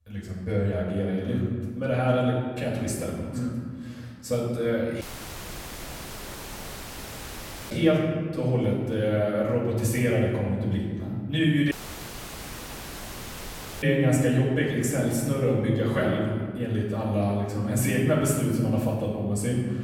liksom, bör jag agera enligt mm. med det här eller kan jag twista det på något mm. sätt? Så att uh, helt och hållet eh, robotiserade kommer vi inte bli. Nej. Nu är ju det en ganska jobbig Excel-snurra att bygga själv enligt alla liksom, mm. ens egna beslut som man har fattat någonsin.